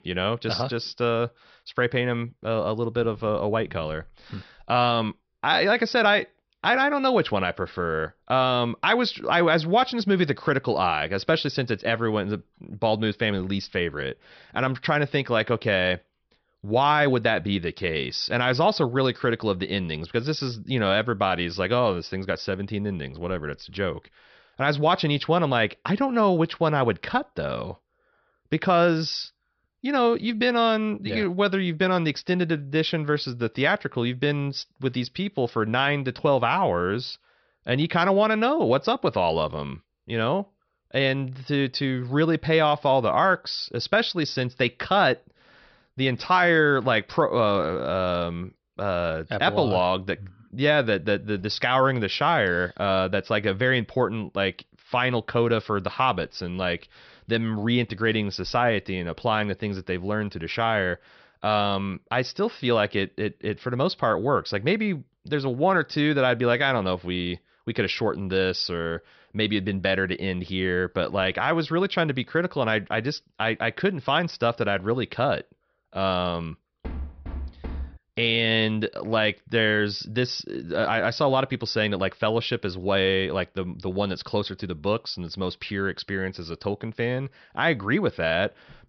You know, just uh-huh. just uh spray paint them a, a little bit of a, a white color. Um, I like I said, I i don't know which one i prefer um, i was I was watching this movie the critical eye especially since it's everyone's the bald news family the least favorite and i'm trying to think like okay why would that be the case and i was also really critical of the endings because this is you know everybody's like oh this thing's got 17 endings whatever that's a joke and i was watching each one i'm like i don't know which one i would cut though because you know, you've been on yeah. you, whether you've been on the extended edition versus the theatrical. You've been with these people for nine to twelve hours, and you kind of want to know what's up with all of them, you know, and to to really pay off all the arcs, especially since they cut the entire like pro uh, um uh epilogue, epilogue that. Yeah, that the, the the scouring of the Shire, uh, that's like a very important, like, final coda for the hobbits and like them reintegrating society and applying the things that they've learned to the Shire. Um, I still feel like it, it, it for the most part works. Like, maybe there's a one or two that I'd be like, I don't know if we, we could have shortened this or maybe it'd been better to end here. But like, I was really trying to be critical and I, I just, i I couldn't find stuff that I'd really cut. Um, and like, there's this. I, I saw a lot of people saying that like fellowship is way like the the one that's closer to the books and its most pure experience as a Tolkien fan. I agree with that.